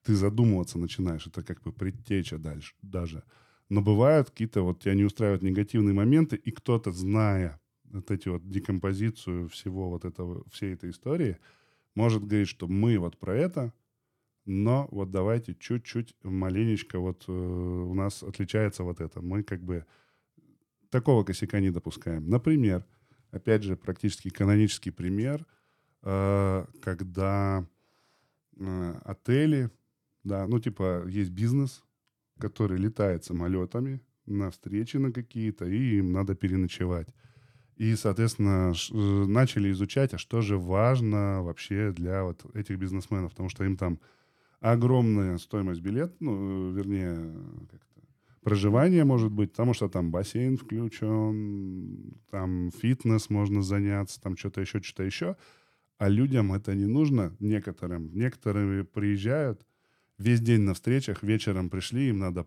Ты задумываться начинаешь. Это как бы предтеча дальше даже. Но бывают какие-то, вот тебя не устраивают негативные моменты, и кто-то, зная вот эти вот декомпозицию всего вот этого, всей этой истории, может говорить, что мы вот про это, но вот давайте чуть-чуть маленечко вот у нас отличается вот это. Мы как бы такого косяка не допускаем например опять же практически канонический пример когда отели да ну типа есть бизнес который летает самолетами на встречи на какие-то и им надо переночевать и соответственно начали изучать а что же важно вообще для вот этих бизнесменов потому что им там огромная стоимость билет ну вернее как-то Проживание может быть, потому что там бассейн включен, там фитнес можно заняться, там что-то еще, что-то еще, а людям это не нужно, некоторым. Некоторые приезжают, весь день на встречах, вечером пришли, им надо